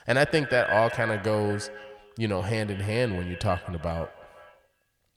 And I think that all kind of goes you know, hand in hand when you're talking about,